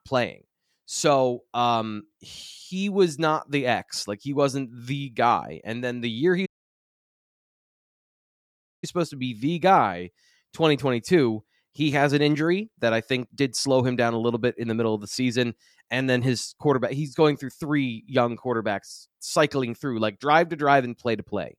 playing. So um he was not the X like he wasn't the guy and then the year he was supposed to be the guy 2022 he has an injury that I think did slow him down a little bit in the middle of the season and then his quarterback he's going through three young quarterbacks cycling through like drive to drive and play to play